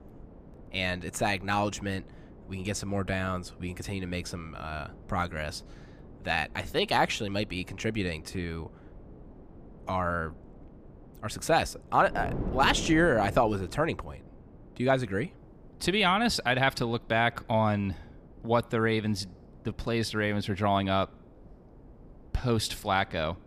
And it's that acknowledgement. We can get some more downs. We can continue to make some uh, progress that I think actually might be contributing to our our success. Uh, uh, last year, I thought was a turning point. Do you guys agree? To be honest, I'd have to look back on what the Ravens, the plays the Ravens were drawing up post Flacco,